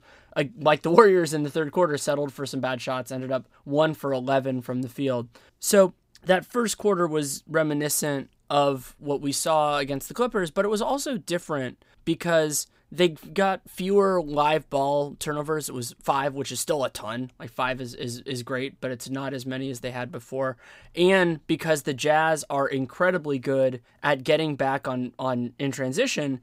like the warriors in the third quarter settled for some bad shots ended up one for 11 from the field so that first quarter was reminiscent of what we saw against the clippers but it was also different because they got fewer live ball turnovers it was five which is still a ton like five is, is, is great but it's not as many as they had before and because the jazz are incredibly good at getting back on, on in transition